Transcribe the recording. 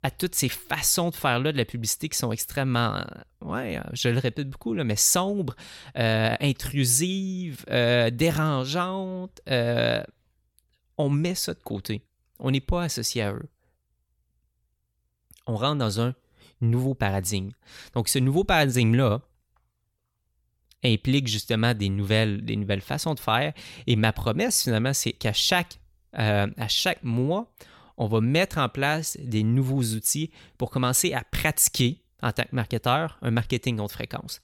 à toutes ces façons de faire là, de la publicité qui sont extrêmement, ouais, je le répète beaucoup, là, mais sombres, euh, intrusives, euh, dérangeantes. Euh, on met ça de côté. On n'est pas associé à eux on rentre dans un nouveau paradigme. Donc ce nouveau paradigme-là implique justement des nouvelles, des nouvelles façons de faire. Et ma promesse, finalement, c'est qu'à chaque, euh, à chaque mois, on va mettre en place des nouveaux outils pour commencer à pratiquer. En tant que marketeur, un marketing haute fréquence.